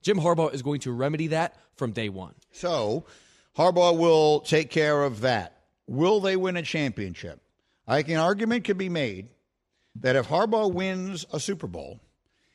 Jim Harbaugh is going to remedy that from day one so Harbaugh will take care of that. will they win a championship? I an argument can be made that if Harbaugh wins a Super Bowl,